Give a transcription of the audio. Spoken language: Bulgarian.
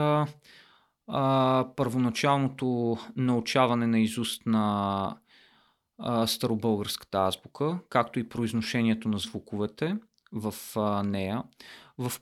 първоначалното научаване на изуст на старобългарската азбука, както и произношението на звуковете в нея, в